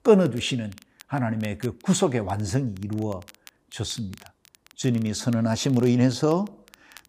하나님의 그 구속의 완성이 이루어졌습니다. 주님이 선언하심으로 인해서